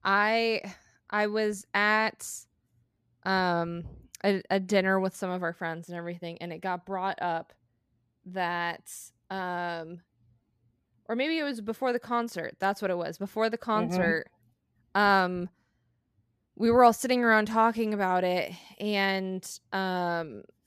I I was at um a, a dinner with some of our friends and everything and it got brought up that um or maybe it was before the concert, that's what it was, before the concert. Mm-hmm. Um we were all sitting around talking about it and um